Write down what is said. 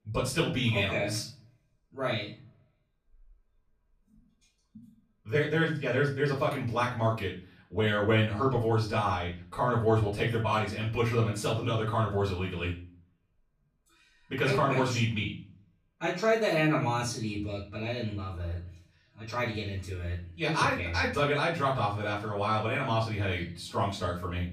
but still being okay. animals right there there's yeah there's there's a fucking black market where when herbivores die, carnivores will take their bodies and butcher them and sell them to other carnivores illegally. Because carnivores tr- need meat. I tried the animosity book, but I didn't love it. I tried to get into it. Yeah, it I, okay. I dug it. I dropped off of it after a while, but animosity had a strong start for me.